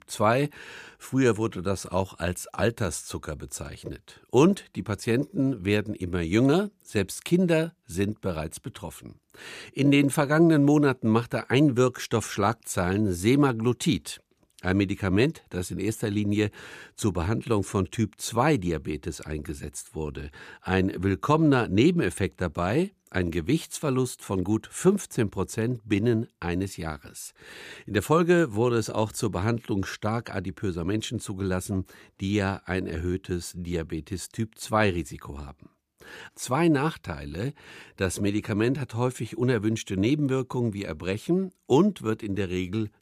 2. Früher wurde das auch als Alterszucker bezeichnet. Und die Patienten werden immer jünger, selbst Kinder sind bereits betroffen. In den vergangenen Monaten machte ein Wirkstoff Schlagzeilen Semaglutid. Ein Medikament, das in erster Linie zur Behandlung von Typ 2 Diabetes eingesetzt wurde. Ein willkommener Nebeneffekt dabei, ein Gewichtsverlust von gut 15 Prozent binnen eines Jahres. In der Folge wurde es auch zur Behandlung stark adipöser Menschen zugelassen, die ja ein erhöhtes Diabetes Typ 2 Risiko haben. Zwei Nachteile. Das Medikament hat häufig unerwünschte Nebenwirkungen wie Erbrechen und wird in der Regel